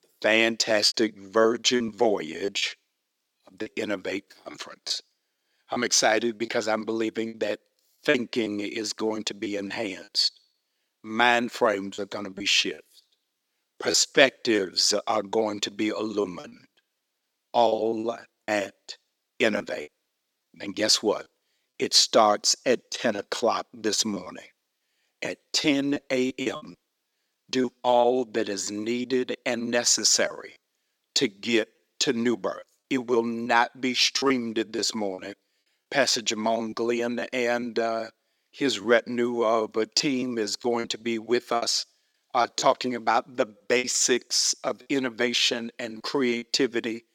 fantastic virgin voyage of the Innovate Conference. I'm excited because I'm believing that thinking is going to be enhanced, mind frames are going to be shifted, perspectives are going to be illumined, all at Innovate. And guess what? It starts at 10 o'clock this morning. At 10 a.m., do all that is needed and necessary to get to new birth. It will not be streamed this morning. Pastor Jamon Glenn and uh, his retinue of a team is going to be with us uh, talking about the basics of innovation and creativity.